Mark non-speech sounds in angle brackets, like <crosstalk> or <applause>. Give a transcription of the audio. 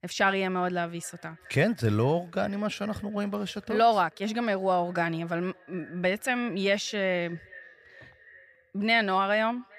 אפשר יהיה מאוד להביס אותה. כן, זה לא אורגני מה שאנחנו רואים ברשתות. <אז> לא רק, יש גם אירוע אורגני, אבל בעצם יש... בני הנוער היום,